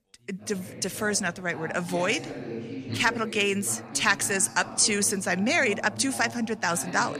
de- defer is not the right word. Avoid mm-hmm. capital gains taxes up to, since I'm married, up to $500,000.